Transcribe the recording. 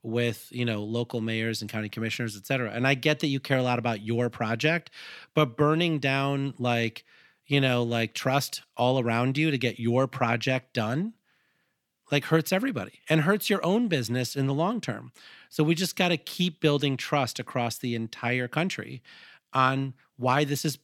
with you know local mayors and county commissioners et cetera and i get that you care a lot about your project but burning down like you know like trust all around you to get your project done Like, hurts everybody and hurts your own business in the long term. So, we just got to keep building trust across the entire country on why this is